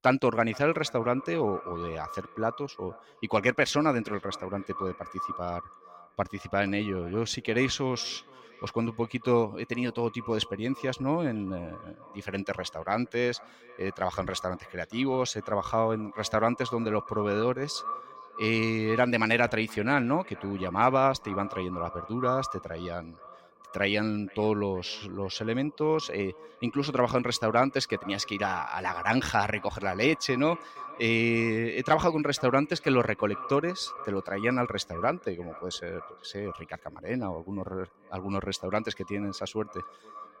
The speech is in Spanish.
tanto organizar el restaurante o, o de hacer platos o, y cualquier persona dentro del restaurante puede participar participar en ello. Yo, si queréis, os os cuento un poquito, he tenido todo tipo de experiencias, ¿no? en eh, diferentes restaurantes, he eh, trabajado en restaurantes creativos, he trabajado en restaurantes donde los proveedores eh, eran de manera tradicional, ¿no? Que tú llamabas, te iban trayendo las verduras, te traían. Traían todos los, los elementos, eh, incluso he trabajado en restaurantes que tenías que ir a, a la granja a recoger la leche, ¿no? Eh, he trabajado con restaurantes que los recolectores te lo traían al restaurante, como puede ser, yo no sé, Ricard Camarena o algunos, algunos restaurantes que tienen esa suerte,